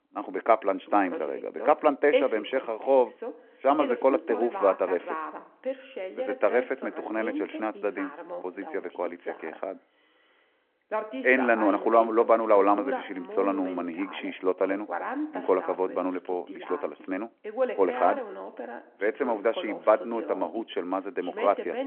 אנחנו בקפלן 2 כרגע, בקפלן 9 בהמשך הרחוב, שם זה כל הטירוף והטרפת. וזה טרפת מתוכננת של שני הצדדים, אופוזיציה וקואליציה כאחד. אין לנו, אנחנו לא, לא באנו לעולם הזה בשביל למצוא לנו מנהיג שישלוט עלינו. עם כל הכבוד, באנו לפה לשלוט על עצמנו, כל אחד. ועצם העובדה שאיבדנו את המהות של מה זה דמוקרטיה,